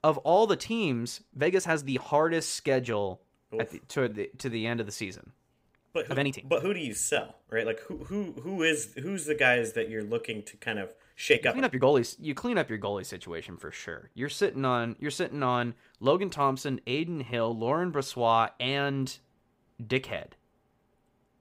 of all the teams vegas has the hardest schedule at the, toward the, to the end of the season but who, of any team but who do you sell Right, like who who who is who's the guys that you're looking to kind of shake you up? Clean right? up your goalies. You clean up your goalie situation for sure. You're sitting on you're sitting on Logan Thompson, Aiden Hill, Lauren Brassois, and Dickhead,